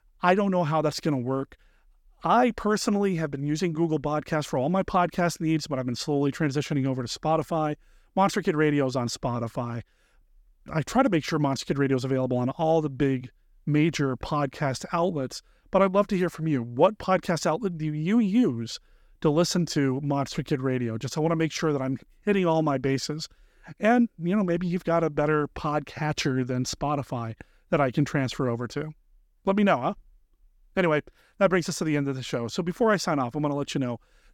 I don't know how that's going to work. I personally have been using Google Podcast for all my podcast needs, but I've been slowly transitioning over to Spotify. Monster Kid Radio is on Spotify. I try to make sure Monster Kid Radio is available on all the big major podcast outlets, but I'd love to hear from you. What podcast outlet do you use to listen to Monster Kid Radio? Just I want to make sure that I'm hitting all my bases. And you know maybe you've got a better podcatcher than Spotify that I can transfer over to. Let me know, huh? Anyway, that brings us to the end of the show. So before I sign off, I want to let you know